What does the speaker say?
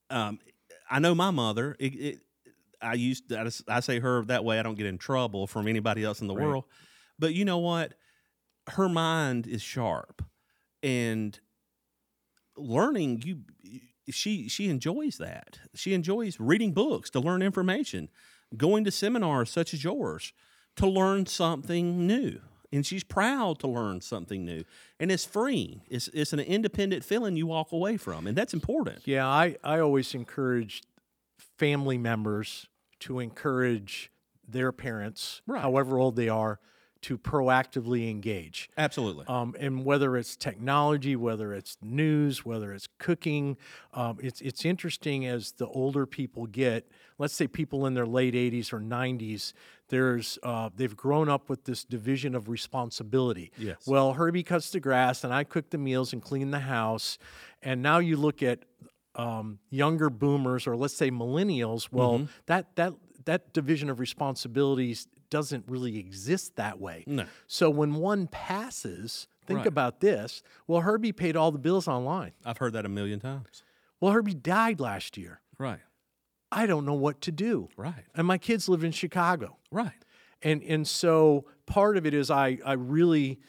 i know my mother it, it, i used to, i say her that way i don't get in trouble from anybody else in the right. world but you know what her mind is sharp and learning you she she enjoys that she enjoys reading books to learn information going to seminars such as yours to learn something new. And she's proud to learn something new. And it's freeing. It's it's an independent feeling you walk away from. And that's important. Yeah, I, I always encourage family members to encourage their parents, right. however old they are, to proactively engage, absolutely, um, and whether it's technology, whether it's news, whether it's cooking, um, it's it's interesting as the older people get. Let's say people in their late 80s or 90s, there's uh, they've grown up with this division of responsibility. Yes. Well, Herbie cuts the grass and I cook the meals and clean the house, and now you look at um, younger boomers or let's say millennials. Well, mm-hmm. that that. That division of responsibilities doesn't really exist that way. No. So, when one passes, think right. about this. Well, Herbie paid all the bills online. I've heard that a million times. Well, Herbie died last year. Right. I don't know what to do. Right. And my kids live in Chicago. Right. And, and so, part of it is I, I really